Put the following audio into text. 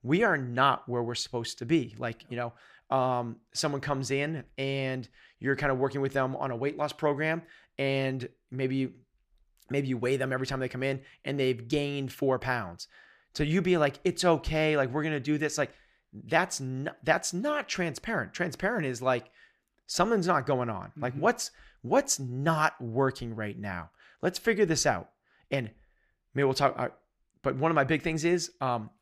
we are not where we're supposed to be like you know um someone comes in and you're kind of working with them on a weight loss program and maybe maybe you weigh them every time they come in and they've gained four pounds so you be like, it's okay, like we're gonna do this. Like that's not that's not transparent. Transparent is like something's not going on. Mm-hmm. Like what's what's not working right now? Let's figure this out. And maybe we'll talk, uh, but one of my big things is um,